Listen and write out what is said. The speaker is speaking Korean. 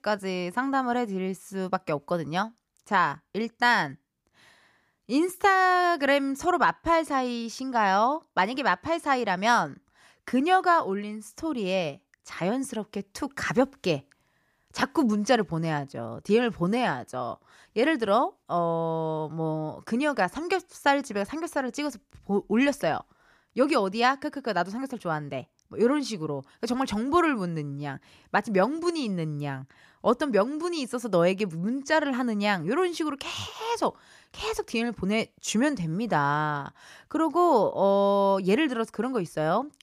상담을 해드릴 수밖에 없거든요. 자 일단 인스타그램 서로 마팔 사이신가요? 만약에 마팔 사이라면 그녀가 올린 스토리에 자연스럽게 툭 가볍게 자꾸 문자를 보내야죠. DM을 보내야죠. 예를 들어 어뭐 그녀가 삼겹살집에 삼겹살을 찍어서 보, 올렸어요. 여기 어디야? 크크크 나도 삼겹살 좋아한는데뭐 요런 식으로. 정말 정보를 묻느냐. 마치 명분이 있느냐. 어떤 명분이 있어서 너에게 문자를 하느냐. 요런 식으로 계속 계속 DM을 보내 주면 됩니다. 그리고 어 예를 들어서 그런 거 있어요.